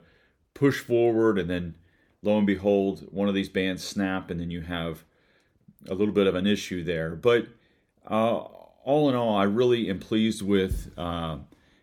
push forward and then lo and behold one of these bands snap and then you have a little bit of an issue there but uh, all in all, I really am pleased with, uh,